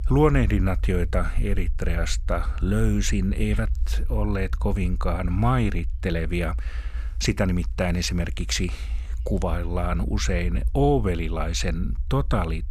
Luonehdinnat, joita Eritreasta löysin, eivät olleet kovinkaan mairittelevia, sitä nimittäin esimerkiksi kuvaillaan usein ovelilaisen